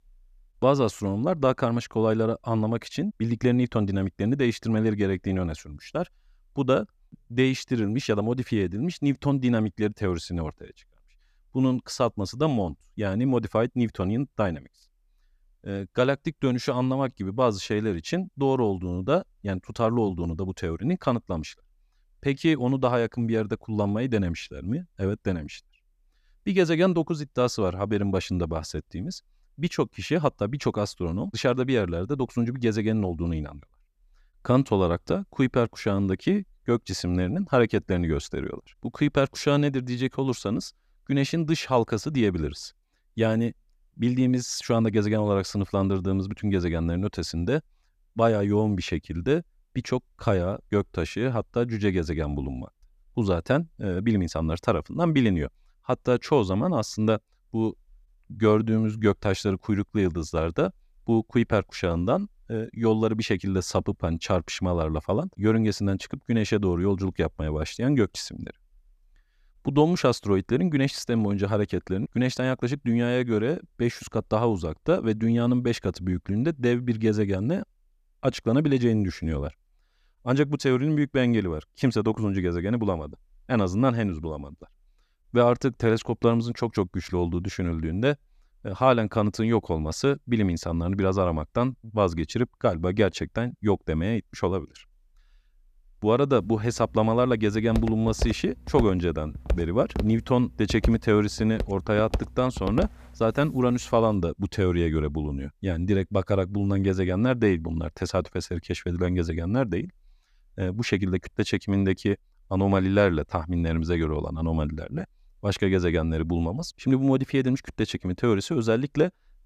Bazı astronomlar daha karmaşık olayları anlamak için bildikleri Newton dinamiklerini değiştirmeleri gerektiğini öne sürmüşler. Bu da değiştirilmiş ya da modifiye edilmiş Newton dinamikleri teorisini ortaya çıkar. Bunun kısaltması da MOND yani Modified Newtonian Dynamics. galaktik dönüşü anlamak gibi bazı şeyler için doğru olduğunu da yani tutarlı olduğunu da bu teorinin kanıtlamışlar. Peki onu daha yakın bir yerde kullanmayı denemişler mi? Evet denemişler. Bir gezegen 9 iddiası var haberin başında bahsettiğimiz. Birçok kişi hatta birçok astronom dışarıda bir yerlerde 9. bir gezegenin olduğunu inanıyor. Kanıt olarak da Kuiper kuşağındaki gök cisimlerinin hareketlerini gösteriyorlar. Bu Kuiper kuşağı nedir diyecek olursanız Güneş'in dış halkası diyebiliriz. Yani bildiğimiz şu anda gezegen olarak sınıflandırdığımız bütün gezegenlerin ötesinde bayağı yoğun bir şekilde birçok kaya, gök taşı, hatta cüce gezegen bulunma. Bu zaten e, bilim insanları tarafından biliniyor. Hatta çoğu zaman aslında bu gördüğümüz göktaşları kuyruklu yıldızlarda bu kuiper kuşağından e, yolları bir şekilde sapıp, hani çarpışmalarla falan yörüngesinden çıkıp Güneşe doğru yolculuk yapmaya başlayan gök cisimleri. Bu donmuş asteroitlerin güneş sistemi boyunca hareketlerinin güneşten yaklaşık dünyaya göre 500 kat daha uzakta ve dünyanın 5 katı büyüklüğünde dev bir gezegenle açıklanabileceğini düşünüyorlar. Ancak bu teorinin büyük bir engeli var. Kimse 9. gezegeni bulamadı. En azından henüz bulamadılar. Ve artık teleskoplarımızın çok çok güçlü olduğu düşünüldüğünde e, halen kanıtın yok olması bilim insanlarını biraz aramaktan vazgeçirip galiba gerçekten yok demeye itmiş olabilir. Bu arada bu hesaplamalarla gezegen bulunması işi çok önceden beri var. Newton' de çekimi teorisini ortaya attıktan sonra zaten Uranüs falan da bu teoriye göre bulunuyor. Yani direkt bakarak bulunan gezegenler değil bunlar, tesadüf eseri keşfedilen gezegenler değil. E, bu şekilde kütle çekimindeki anomalilerle tahminlerimize göre olan anomalilerle başka gezegenleri bulmamız. Şimdi bu modifiye edilmiş kütle çekimi teorisi özellikle